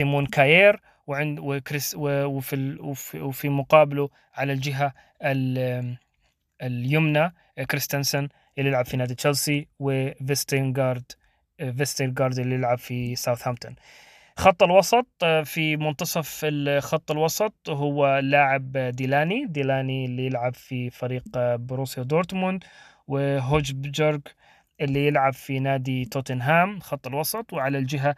كاير وفي وفي مقابله على الجهه اليمنى كريستنسن اللي يلعب في نادي تشيلسي وفيستينغارد اللي يلعب في ساوثهامبتون خط الوسط في منتصف الخط الوسط هو اللاعب ديلاني ديلاني اللي يلعب في فريق بروسيا دورتموند وهوج اللي يلعب في نادي توتنهام خط الوسط وعلى الجهه